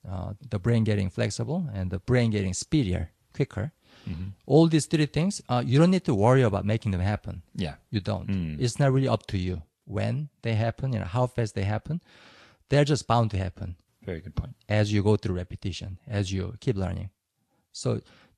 the brain getting flexible and the brain getting speedier quicker mm-hmm. all these three things uh, you don't need to worry about making them happen yeah you don't mm. it's not really up to you when they happen and you know, how fast they happen they're just bound to happen very good point as you go through repetition as you keep learning so